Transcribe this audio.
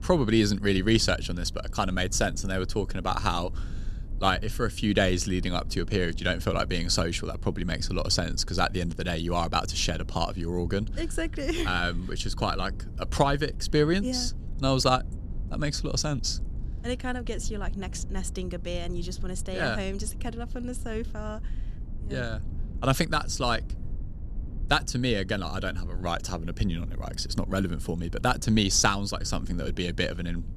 probably isn't really research on this, but it kind of made sense. And they were talking about how, like, if for a few days leading up to your period, you don't feel like being social, that probably makes a lot of sense because at the end of the day, you are about to shed a part of your organ. Exactly. Um Which is quite like a private experience. Yeah. And I was like, that makes a lot of sense. And it kind of gets you, like, next nesting a beer and you just want to stay yeah. at home, just to kettle up on the sofa. Yeah. yeah. And I think that's, like, that to me, again, like, I don't have a right to have an opinion on it, right, Cause it's not relevant for me, but that to me sounds like something that would be a bit of an in-